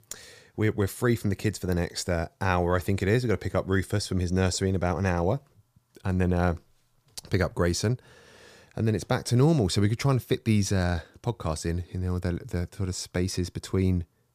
we we're, we're free from the kids for the next uh, hour I think it is we We've got to pick up Rufus from his nursery in about an hour and then uh, pick up Grayson and then it's back to normal so we could try and fit these uh, podcasts in you know the the sort of spaces between